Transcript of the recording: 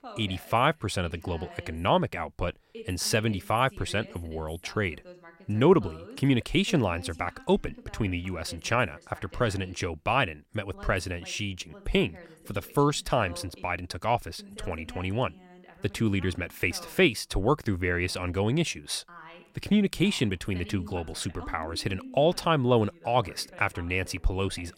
85% of the global economic output, and 75% of world trade. Notably, communication lines are back open between the US and China after President Joe Biden met with President Xi Jinping for the first time since Biden took office in 2021. The two leaders met face to face to work through various ongoing issues. The communication between the two global superpowers hit an all time low in August after Nancy Pelosi's